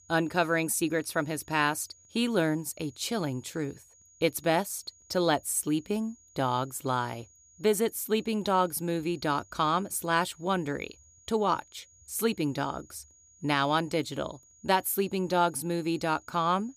Uncovering secrets from his past, he learns a chilling truth. It's best to let sleeping dogs lie. Visit sleepingdogsmovie.com slash Wondery to watch Sleeping Dogs, now on digital. That's sleepingdogsmovie.com